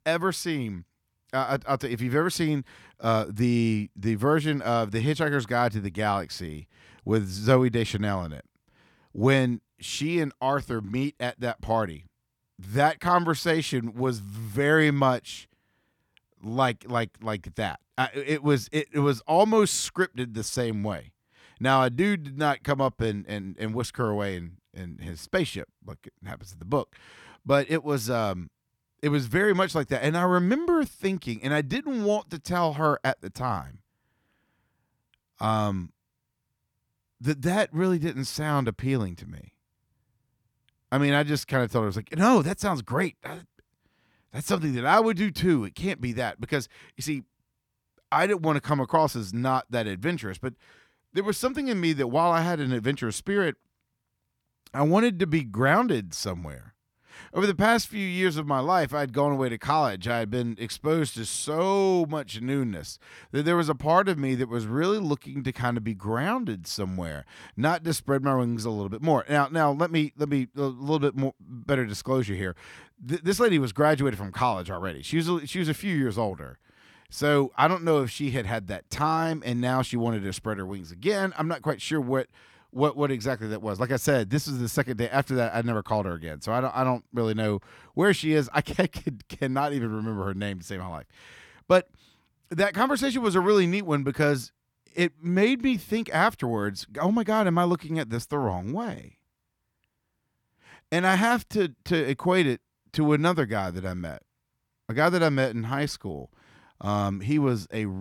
ever seen, i you, if you've ever seen uh, the, the version of The Hitchhiker's Guide to the Galaxy with Zoe Deschanel in it, when she and Arthur meet at that party, that conversation was very much like, like, like that. I, it was, it, it, was almost scripted the same way. Now, a dude did not come up and, and, and whisk her away in, in his spaceship, like it happens in the book, but it was, um, it was very much like that. And I remember thinking, and I didn't want to tell her at the time, um, that that really didn't sound appealing to me. I mean I just kind of told her I was like no that sounds great that's something that I would do too it can't be that because you see I didn't want to come across as not that adventurous but there was something in me that while I had an adventurous spirit I wanted to be grounded somewhere over the past few years of my life, I had gone away to college. I had been exposed to so much newness that there was a part of me that was really looking to kind of be grounded somewhere, not to spread my wings a little bit more. Now, now let me let me a little bit more better disclosure here. Th- this lady was graduated from college already. she was she was a few years older. So I don't know if she had had that time and now she wanted to spread her wings again. I'm not quite sure what. What what exactly that was? Like I said, this is the second day after that. I never called her again, so I don't I don't really know where she is. I can cannot even remember her name to save my life. But that conversation was a really neat one because it made me think afterwards. Oh my god, am I looking at this the wrong way? And I have to to equate it to another guy that I met, a guy that I met in high school. Um He was a